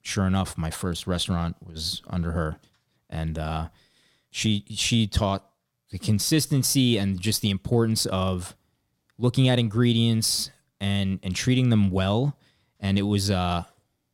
sure enough, my first restaurant was under her. And uh, she she taught the consistency and just the importance of looking at ingredients and and treating them well and it was a uh,